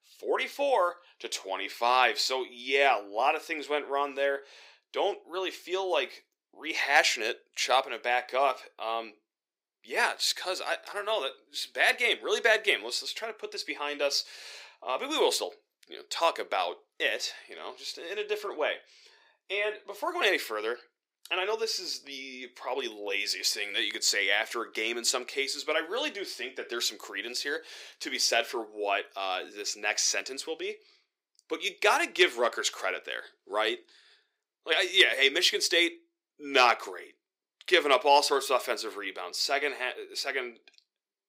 to 25. So, yeah, a lot of things went wrong there. Don't really feel like rehashing it, chopping it back up. Um, Yeah, just because I, I don't know, it's a bad game, really bad game. Let's, let's try to put this behind us. Uh, but we will still you know, talk about it, you know, just in a different way. And before going any further, and I know this is the probably laziest thing that you could say after a game in some cases, but I really do think that there's some credence here to be said for what uh, this next sentence will be. But you got to give Ruckers credit there, right? Like, I, yeah, hey, Michigan State, not great, giving up all sorts of offensive rebounds, second ha- second